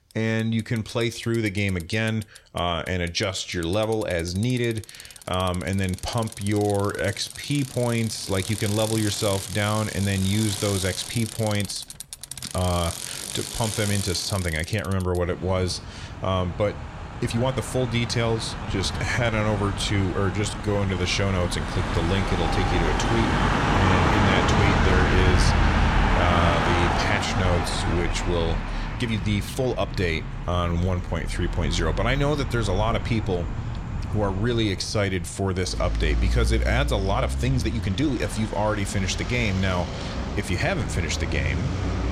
And you can play through the game again uh, and adjust your level as needed, um, and then pump your XP points. Like you can level yourself down and then use those XP points uh, to pump them into something. I can't remember what it was. Um, but if you want the full details, just head on over to, or just go into the show notes and click the link. It'll take you to a tweet. And in that tweet, there is. Uh, the patch notes which will give you the full update on 1.3.0 but I know that there's a lot of people who are really excited for this update because it adds a lot of things that you can do if you've already finished the game now if you haven't finished the game